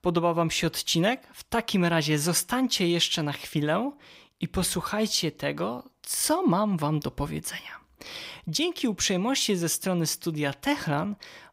Podobał Wam się odcinek? W takim razie zostańcie jeszcze na chwilę. I posłuchajcie tego, co mam wam do powiedzenia. Dzięki uprzejmości ze strony studia Techland